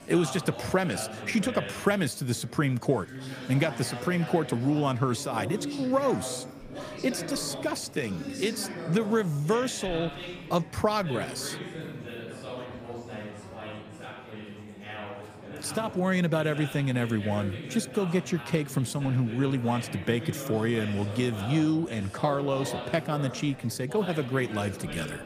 It was just a premise. She took a premise to the Supreme Court and got the Supreme Court to rule on her side. It's gross. It's disgusting. It's the reversal of progress. Stop worrying about everything and everyone. Just go get your cake from someone who really wants to bake it for you and will give you and Carlos a peck on the cheek and say, go have a great life together.